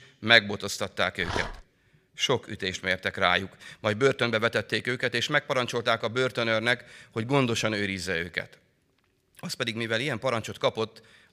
megbotoztatták őket. Sok ütést mértek rájuk, majd börtönbe vetették őket, és megparancsolták a börtönőrnek, hogy gondosan őrizze őket. Az pedig, mivel ilyen parancsot kapott,